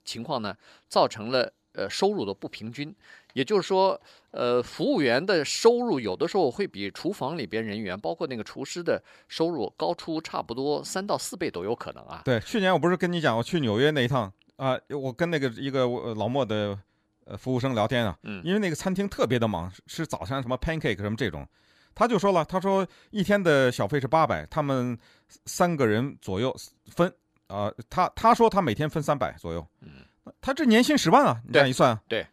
情况呢，造成了呃收入的不平均，也就是说，呃，服务员的收入有的时候会比厨房里边人员，包括那个厨师的收入高出差不多三到四倍都有可能啊。对，去年我不是跟你讲，我去纽约那一趟啊、呃，我跟那个一个老莫的服务生聊天啊，嗯，因为那个餐厅特别的忙，吃早餐什么 pancake 什么这种，他就说了，他说一天的小费是八百，他们三个人左右分。啊、呃，他他说他每天分三百左右，嗯，他这年薪十万啊，这样一算、啊，对。对